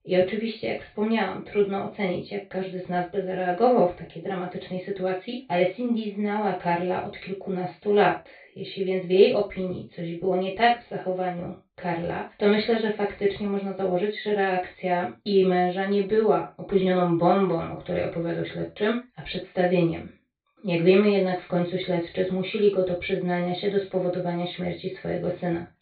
I oczywiście, jak wspomniałam, trudno ocenić, jak każdy z nas by zareagował w takiej dramatycznej sytuacji, ale Cindy znała Karla od kilkunastu lat. Jeśli więc w jej opinii coś było nie tak w zachowaniu Karla, to myślę, że faktycznie można założyć, że reakcja jej męża nie była opóźnioną bombą, o której opowiadał śledczym, a przedstawieniem. Jak wiemy jednak, w końcu śledcze zmusili go do przyznania się do spowodowania śmierci swojego syna.